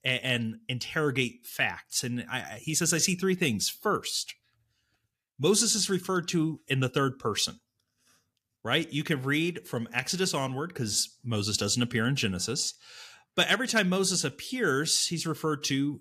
and interrogate facts. And I, he says, I see three things. First, Moses is referred to in the third person, right? You can read from Exodus onward because Moses doesn't appear in Genesis. But every time Moses appears, he's referred to